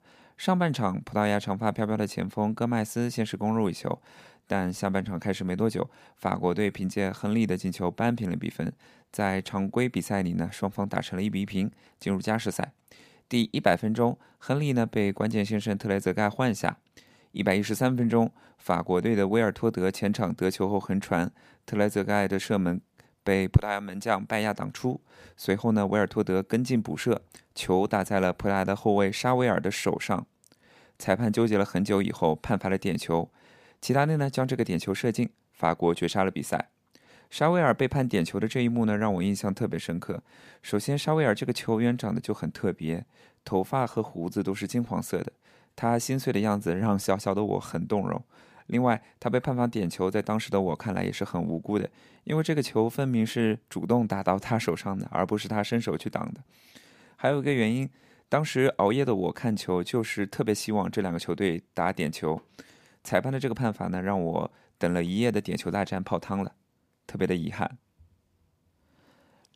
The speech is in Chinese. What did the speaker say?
上半场，葡萄牙长发飘飘的前锋戈麦斯先是攻入一球，但下半场开始没多久，法国队凭借亨利的进球扳平了比分。在常规比赛里呢，双方打成了一比一平，进入加时赛。第一百分钟，亨利呢被关键先生特雷泽盖换下。一百一十三分钟，法国队的威尔托德前场得球后横传，特雷泽盖的射门。被葡萄牙门将拜亚挡出，随后呢，维尔托德跟进补射，球打在了葡萄牙的后卫沙维尔的手上。裁判纠结了很久以后，判罚了点球。齐达内呢将这个点球射进，法国绝杀了比赛。沙维尔被判点球的这一幕呢，让我印象特别深刻。首先，沙维尔这个球员长得就很特别，头发和胡子都是金黄色的。他心碎的样子让小小的我很动容。另外，他被判罚点球，在当时的我看来也是很无辜的，因为这个球分明是主动打到他手上的，而不是他伸手去挡的。还有一个原因，当时熬夜的我看球，就是特别希望这两个球队打点球。裁判的这个判罚呢，让我等了一夜的点球大战泡汤了，特别的遗憾。